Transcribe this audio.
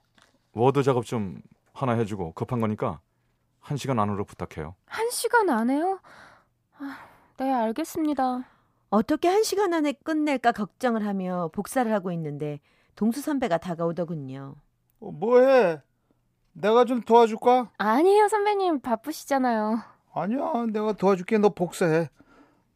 워드 작업 좀 하나 해주고 급한 거니까. 한 시간 안으로 부탁해요. 한 시간 안에요? 아, 네 알겠습니다. 어떻게 한 시간 안에 끝낼까 걱정을 하며 복사를 하고 있는데 동수 선배가 다가오더군요. 뭐해? 내가 좀 도와줄까? 아니요 선배님 바쁘시잖아요. 아니야 내가 도와줄게 너 복사해.